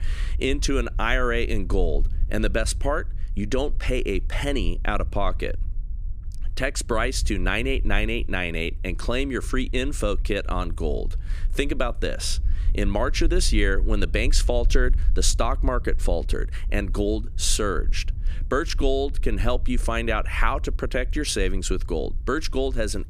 into an IRA in gold. And the best part? you don't pay a penny out of pocket text bryce to 989898 and claim your free info kit on gold think about this in march of this year when the banks faltered the stock market faltered and gold surged birch gold can help you find out how to protect your savings with gold birch gold has an